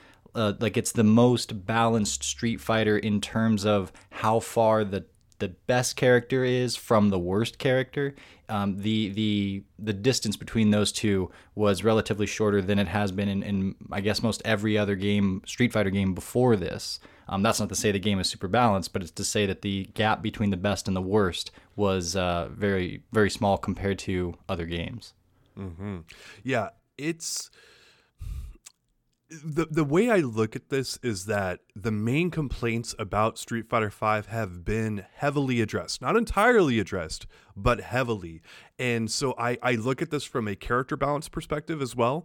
like it's the most balanced Street Fighter in terms of how far the the best character is from the worst character. Um, the the the distance between those two was relatively shorter than it has been in, in I guess most every other game Street Fighter game before this. Um, that's not to say the game is super balanced, but it's to say that the gap between the best and the worst was uh, very very small compared to other games. Mm-hmm. Yeah, it's. The, the way I look at this is that the main complaints about Street Fighter V have been heavily addressed. Not entirely addressed, but heavily. And so I, I look at this from a character balance perspective as well,